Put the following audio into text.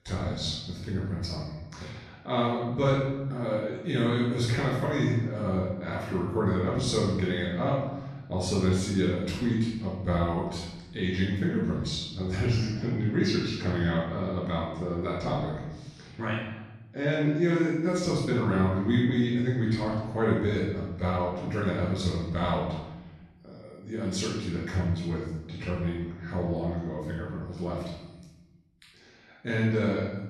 with fingerprints on them um, but uh, you know it was kind of funny uh, after recording that episode and getting it up all of a sudden i see a tweet about Aging fingerprints. Uh, there's mm. new research coming out uh, about the, that topic, right? And you know th- that stuff's been around, and we, we I think we talked quite a bit about during that episode about uh, the uncertainty that comes with determining how long ago a fingerprint was left. And uh,